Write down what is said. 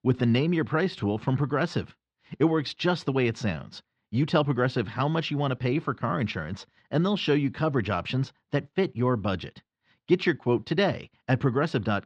with the Name Your Price tool from Progressive. It works just the way it sounds. You tell Progressive how much you want to pay for car insurance, and they'll show you coverage options that fit your budget. Get your quote today at